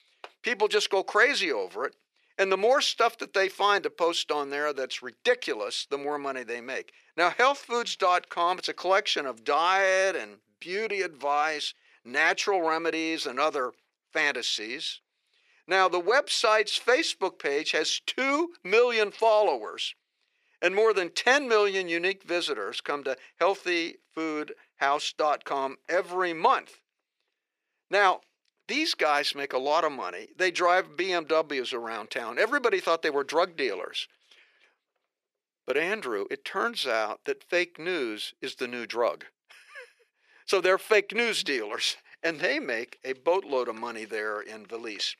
people just go crazy over it and the more stuff that they find to post on there that's ridiculous the more money they make. Now healthfoods.com it's a collection of diet and beauty advice, natural remedies and other fantasies. Now the website's Facebook page has 2 million followers. And more than 10 million unique visitors come to healthyfoodhouse.com every month. Now, these guys make a lot of money. They drive BMWs around town. Everybody thought they were drug dealers. But, Andrew, it turns out that fake news is the new drug. so they're fake news dealers, and they make a boatload of money there in Valise.